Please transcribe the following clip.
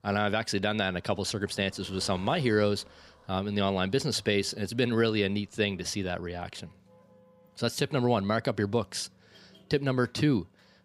And I've actually done that in a couple of circumstances with some of my heroes um, in the online business space. And it's been really a neat thing to see that reaction. So that's tip number one. Mark up your books. Tip number two,